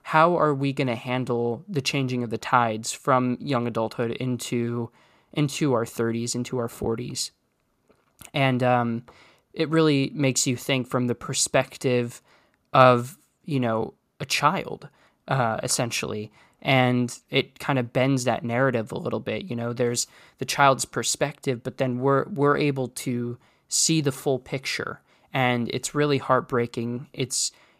how are we going to handle the changing of the tides from young adulthood into into our 30s, into our 40s. And um, it really makes you think from the perspective of you know a child uh, essentially, and it kind of bends that narrative a little bit. You know, there's the child's perspective, but then we're we're able to see the full picture, and it's really heartbreaking. It's